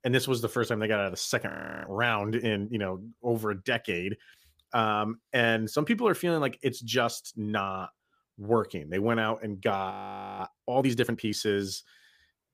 and this was the first time they got out of the second round in you know over a decade. Um, and some people are feeling like it's just not working. They went out and got. All these different pieces.